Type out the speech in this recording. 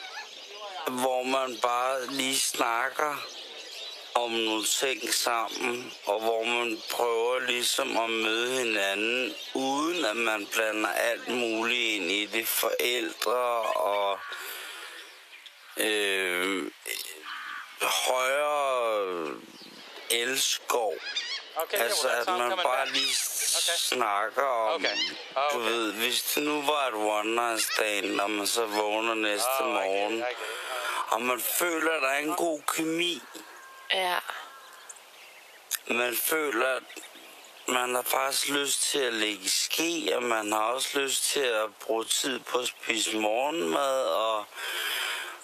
hvor man bare lige snakker om nogle ting sammen, og hvor man prøver ligesom at møde hinanden, uden at man blander alt muligt ind i det forældre og øh, højere elskov. Altså at man bare lige snakker om, du ved, hvis det nu var et one-night-stand, man så vågner næste morgen, og man føler, at der er en god kemi, ja. man føler, at man har faktisk lyst til at lægge ske, og man har også lyst til at bruge tid på at spise morgenmad, og